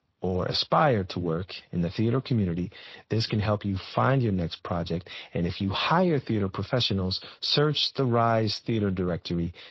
or aspire to work in the theater community, this can help you find your next project. And if you hire theater professionals, search the Rise Theater directory